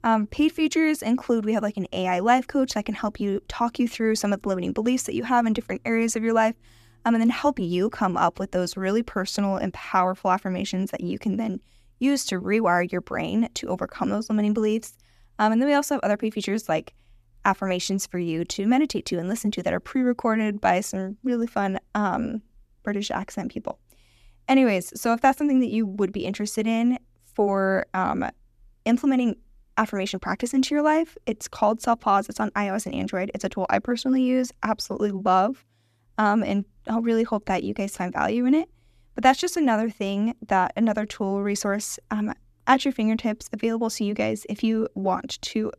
Um, paid features include we have like an AI life coach that can help you talk you through some of the limiting beliefs that you have in different areas of your life um, and then help you come up with those really personal and powerful affirmations that you can then use to rewire your brain to overcome those limiting beliefs. Um, and then we also have other paid features like affirmations for you to meditate to and listen to that are pre recorded by some really fun um, British accent people. Anyways, so if that's something that you would be interested in for um, implementing. Affirmation practice into your life. It's called Self Pause. It's on iOS and Android. It's a tool I personally use, absolutely love. Um, and I really hope that you guys find value in it. But that's just another thing that another tool, resource um, at your fingertips, available to you guys if you want to